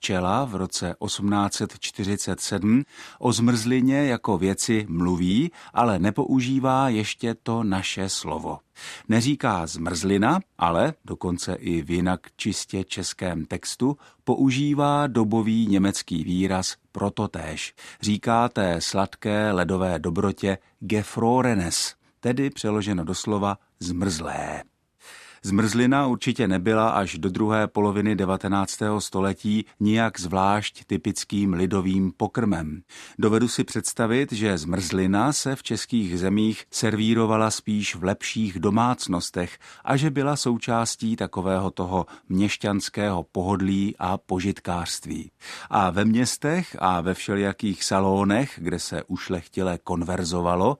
v roce 1847 o zmrzlině jako věci mluví, ale nepoužívá ještě to naše slovo. Neříká zmrzlina, ale dokonce i v jinak čistě českém textu používá dobový německý výraz prototéž. Říká té sladké ledové dobrotě gefrorenes. Tedy přeloženo do slova zmrzlé. Zmrzlina určitě nebyla až do druhé poloviny 19. století nijak zvlášť typickým lidovým pokrmem. Dovedu si představit, že zmrzlina se v českých zemích servírovala spíš v lepších domácnostech a že byla součástí takového toho měšťanského pohodlí a požitkářství. A ve městech a ve všelijakých salónech, kde se ušlechtile konverzovalo,